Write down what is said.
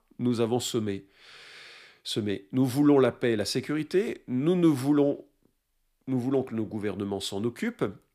nous avons semé. Semé. Nous voulons la paix, et la sécurité, nous ne voulons... Nous voulons que nos gouvernements s'en occupent.